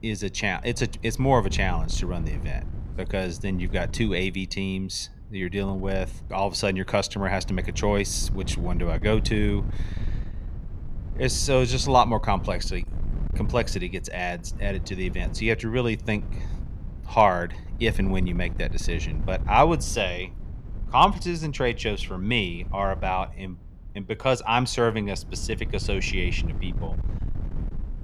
is a challenge it's a it's more of a challenge to run the event because then you've got two A V teams that you're dealing with all of a sudden, your customer has to make a choice which one do I go to? It's so it's just a lot more complexity, complexity gets adds, added to the event. So you have to really think hard if and when you make that decision. But I would say, conferences and trade shows for me are about, and because I'm serving a specific association of people,